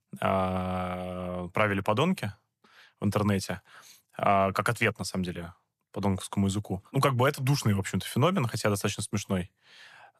правили подонки в интернете, как ответ, на самом деле, подонковскому языку. Ну, как бы это душный, в общем-то, феномен, хотя достаточно смешной.